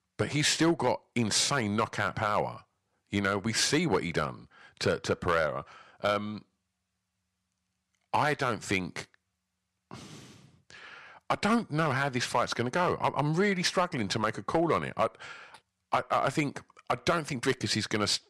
But he's still got insane knockout power. You know, we see what he done to to Pereira. Um, I don't think. I don't know how this fight's going to go. I'm really struggling to make a call on it. I, I, I think. I don't think Strickland is going to